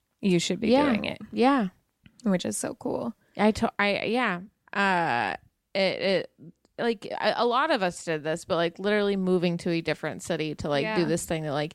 you should be yeah. doing it, yeah, which is so cool. I to- I yeah, uh, it it like a lot of us did this, but like literally moving to a different city to like yeah. do this thing that